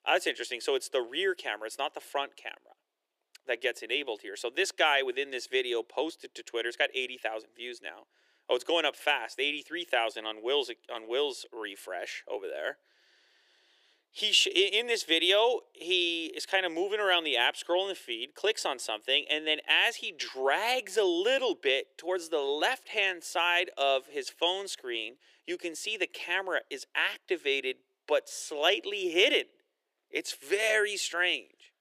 Uh, that's interesting. So it's the rear camera, it's not the front camera that gets enabled here. So this guy within this video posted to Twitter. It's got eighty thousand views now. Oh, it's going up fast, eighty-three thousand on Will's, on Will's refresh over there. He sh- in this video, he is kind of moving around the app, scrolling the feed, clicks on something, and then as he drags a little bit towards the left hand side of his phone screen, you can see the camera is activated but slightly hidden. It's very strange.